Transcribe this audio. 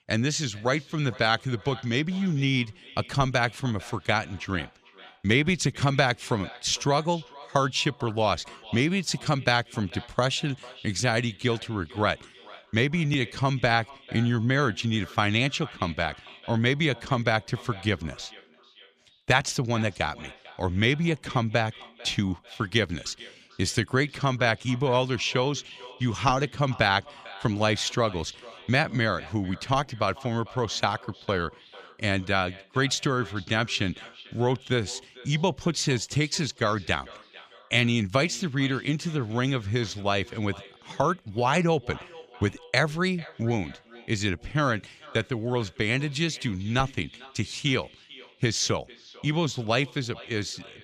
and this is right from the back of the book maybe you need a comeback from a forgotten dream maybe it's a comeback from a struggle Hardship or loss. Maybe it's a comeback from depression, anxiety, guilt, or regret. Maybe you need a comeback in your marriage. You need a financial comeback, or maybe a comeback to forgiveness. That's the one that got me. Or maybe a comeback to forgiveness. It's the great comeback. Ebo Elder shows you how to come back from life struggles. Matt Merritt, who we talked about, former pro soccer player and a great story of redemption, wrote this. Ebo puts his takes his guard down. And he invites the reader into the ring of his life, and with heart wide open, with every wound, is it apparent that the world's bandages do nothing to heal his soul? Evil's life is a, is